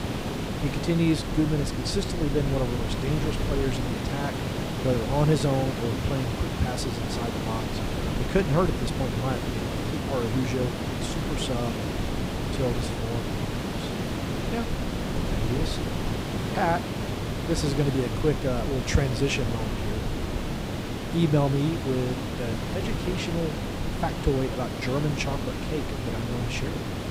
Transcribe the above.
He continues Gutman has consistently been one of our most dangerous players in the attack, whether on his own or when playing quick passes inside the box. It couldn't hurt at this point, in my opinion, and keep Arahujo as a super sub until his form improves. Yeah, we will see. Pat, this is going to be a quick uh, little transition moment here. Email me with an educational Factoid about German chocolate cake that I'm going to share with you